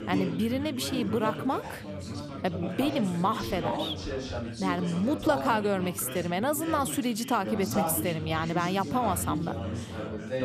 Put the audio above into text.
Yani birine bir şeyi bırakmak... Yani ...beni mahveder. Yani mutlaka görmek isterim. En azından süreci takip etmek isterim. Yani ben yapamasam da...